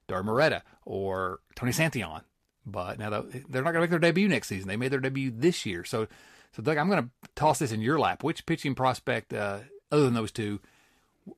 Dar Moretta or Tony Santion. But now they're not going to make their debut next season. They made their debut this year. So, Doug, so I'm going to toss this in your lap. Which pitching prospect uh, other than those two